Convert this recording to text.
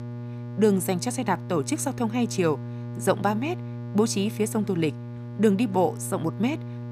Đường dành cho xe đạp tổ chức giao thông hai chiều rộng 3m, bố trí phía sông Tô Lịch. Đường đi bộ rộng 1m,